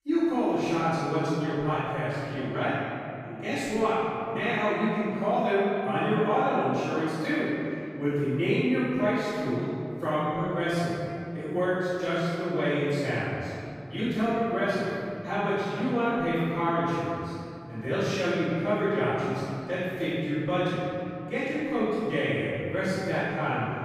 you call the shots on what's in your podcast queue, right? And guess what? Now you can call them on your auto insurance too with the Name Your Price tool from Progressive. It works just the way it sounds. You tell Progressive how much you want to pay for car insurance, and they'll show you coverage options that fit your budget. Get your quote today at Progressive.com